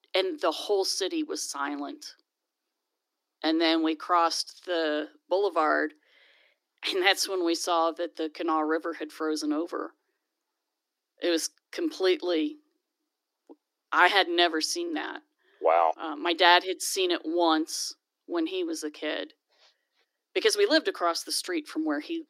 and the whole city was silent. And then we crossed the boulevard, and that's when we saw that the Kanawha River had frozen over. It was completely, I had never seen that. Wow. Uh, my dad had seen it once when he was a kid because we lived across the street from where he